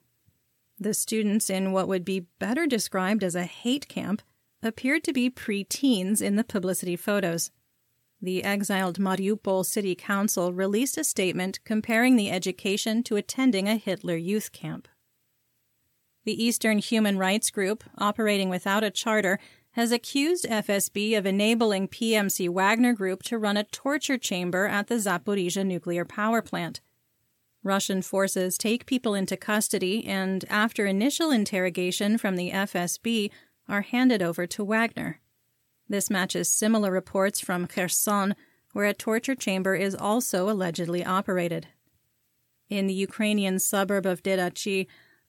The students in what would be better described as a hate camp appeared to be pre teens in the publicity photos. The exiled Mariupol City Council released a statement comparing the education to attending a Hitler youth camp. The Eastern Human Rights Group, operating without a charter, has accused FSB of enabling PMC Wagner Group to run a torture chamber at the Zaporizhia nuclear power plant. Russian forces take people into custody and, after initial interrogation from the FSB, are handed over to Wagner. This matches similar reports from Kherson, where a torture chamber is also allegedly operated. In the Ukrainian suburb of Didachi,